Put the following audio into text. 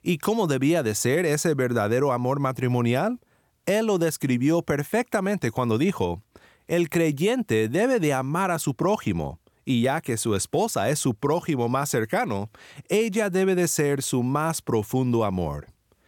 ¿Y cómo debía de ser ese verdadero amor matrimonial? Él lo describió perfectamente cuando dijo, El creyente debe de amar a su prójimo, y ya que su esposa es su prójimo más cercano, ella debe de ser su más profundo amor.